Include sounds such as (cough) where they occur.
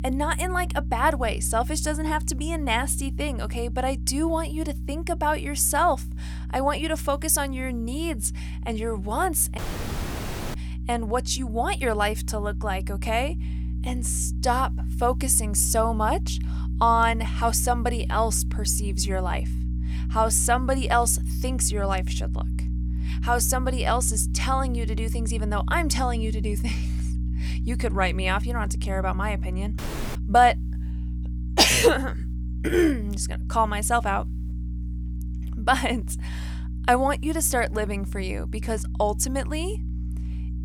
and not in like a bad way selfish doesn't have to be a nasty thing okay but i do want you to think about yourself i want you to focus on your needs and your wants and and what you want your life to look like okay and stop focusing so much on how somebody else perceives your life how somebody else thinks your life should look how somebody else is telling you to do things even though i'm telling you to do things you could write me off you don't have to care about my opinion but (coughs) i'm just going to call myself out but i want you to start living for you because ultimately